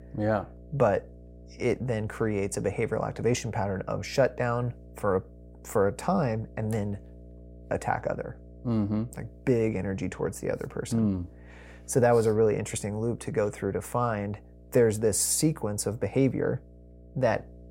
Yeah, but it then creates a behavioral activation pattern of shutdown for a for a time, and then attack other mm-hmm. like big energy towards the other person. Mm. So that was a really interesting loop to go through to find there's this sequence of behavior that